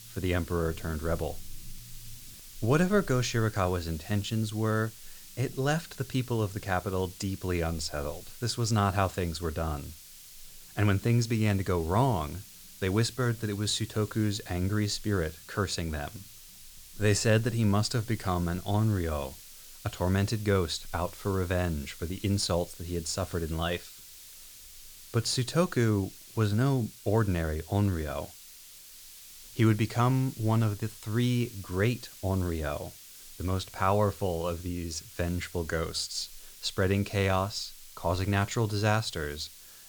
for the emperor turned rebel. Whatever Go Shirakawa's intentions were, it left the people of the capital deeply unsettled. This was not how things were done. And when things began to go wrong, they whispered that it was Sutoku's angry spirit cursing them. They said that he must have become an onryo, a tormented ghost out for revenge for the insults that he had suffered in life. But Sutoku was no ordinary onryo he would become one of the three great onryô, the most powerful of these vengeful ghosts, spreading chaos, causing natural disasters,